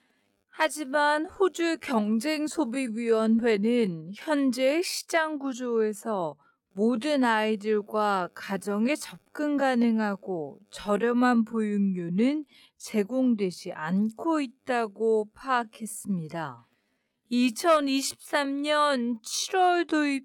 하지만 호주 경쟁 소비 위원회는 현재 시장 구조에서 모든 아이들과 가정에 접근 가능하고 저렴한 보육료는 제공되지 않고 있다고 파악했습니다. 2023년 7월